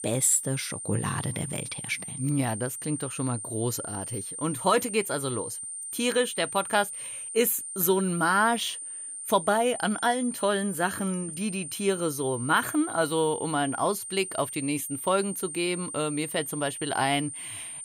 beste Schokolade der Welt herstellen. Ja, das klingt doch schon mal großartig. Und heute geht's also los. Tierisch, der Podcast ist so ein Marsch, Vorbei an allen tollen Sachen, die die Tiere so machen. Also, um einen Ausblick auf die nächsten Folgen zu geben. Mir fällt zum Beispiel ein,